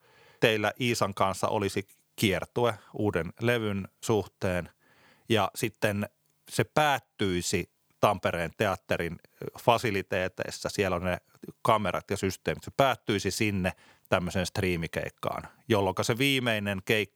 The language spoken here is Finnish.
teillä Iisan kanssa olisi kiertue uuden levyn suhteen ja sitten se päättyisi, Tampereen teatterin fasiliteeteissa, siellä on ne kamerat ja systeemit, se päättyisi sinne tämmöiseen striimikeikkaan, jolloin se viimeinen